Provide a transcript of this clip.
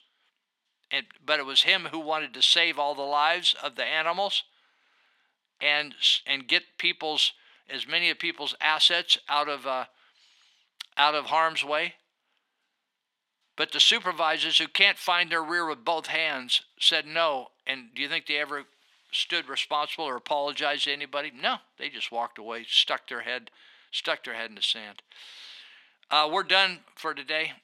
and but it was him who wanted to save all the lives of the animals, and and get people's as many of people's assets out of uh, out of harm's way but the supervisors who can't find their rear with both hands said no and do you think they ever stood responsible or apologized to anybody no they just walked away stuck their head stuck their head in the sand uh, we're done for today